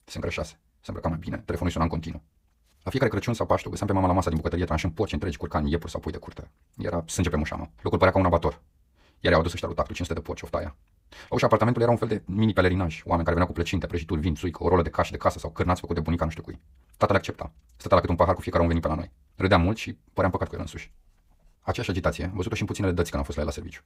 Se îngrășase. Se îmbrăca mai bine. Telefonul îi suna în continuu. La fiecare Crăciun sau Paște o găseam pe mama la masa din bucătărie, tranșând porci întregi, curcani, iepuri sau pui de curte. Era sânge pe mușamă. Locul părea ca un abator. Iar i-au adus ăștia lui Tactu 500 de porci, oftaia, la ușa apartamentului era un fel de mini pelerinaj, oameni care veneau cu plăcinte, prăjituri, vin, țuic, o rolă de caș de casă sau cârnați făcut de bunica nu știu cui. Tata le accepta. Stătea la cât un pahar cu fiecare om venit pe la noi. Râdea mult și părea în păcat cu el însuși. Aceeași agitație am văzut-o și în puținele dăți când am fost la el la serviciu.